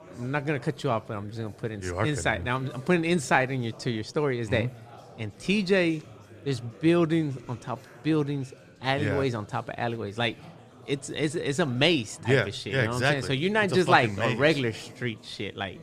I'm not gonna cut you off. But I'm just gonna put in insight now. I'm, I'm putting insight in your to your story is that mm-hmm. and TJ. There's buildings on top of buildings, alleyways yeah. on top of alleyways. Like, it's, it's, it's a maze type yeah. of shit. Yeah, you know exactly. What I'm saying? So you're not it's just a like maze. a regular street shit. Like,